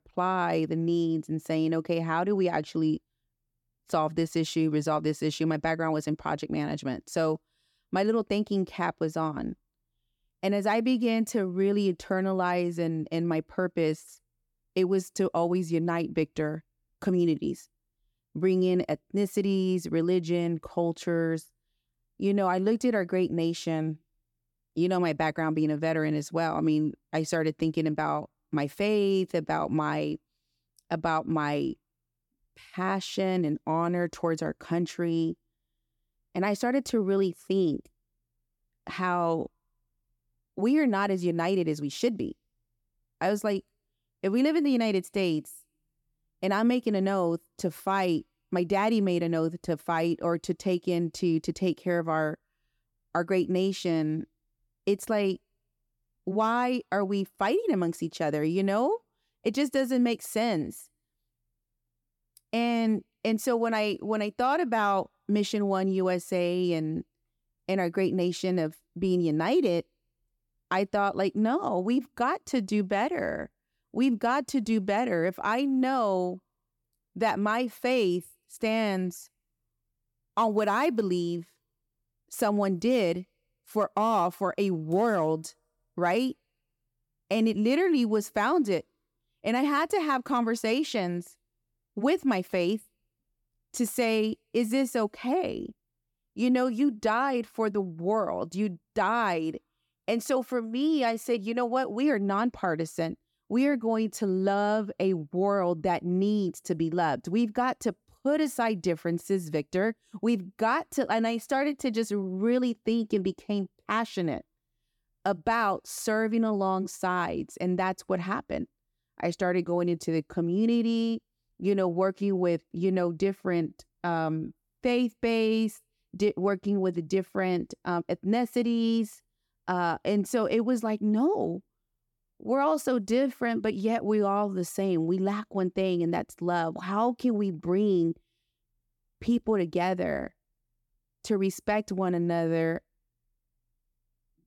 the needs and saying, okay, how do we actually solve this issue, resolve this issue? My background was in project management. So my little thinking cap was on and as i began to really internalize and, and my purpose it was to always unite victor communities bring in ethnicities religion cultures you know i looked at our great nation you know my background being a veteran as well i mean i started thinking about my faith about my about my passion and honor towards our country and i started to really think how we are not as united as we should be. I was like, if we live in the United States and I'm making an oath to fight, my daddy made an oath to fight or to take in to, to take care of our our great nation, it's like, why are we fighting amongst each other? You know? It just doesn't make sense. And and so when I when I thought about mission one USA and and our great nation of being united. I thought, like, no, we've got to do better. We've got to do better. If I know that my faith stands on what I believe someone did for all, for a world, right? And it literally was founded. And I had to have conversations with my faith to say, is this okay? You know, you died for the world, you died. And so for me, I said, you know what? We are nonpartisan. We are going to love a world that needs to be loved. We've got to put aside differences, Victor. We've got to. And I started to just really think and became passionate about serving alongside. And that's what happened. I started going into the community, you know, working with you know different um, faith-based, di- working with the different um, ethnicities. Uh, and so it was like, no, we're all so different, but yet we're all the same. We lack one thing, and that's love. How can we bring people together to respect one another?